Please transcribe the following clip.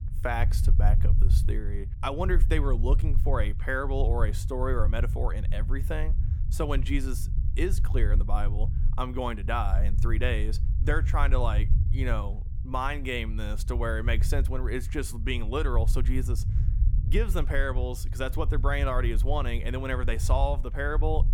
Facts to back up this theory. I wonder if they were looking for a parable or a story or a metaphor in everything. So when Jesus is clear in the Bible, I'm going to die in three days, they're trying to like, you know, mind game this to where it makes sense when it's just being literal. So Jesus gives them parables because that's what their brain already is wanting. And then whenever they solve the parable,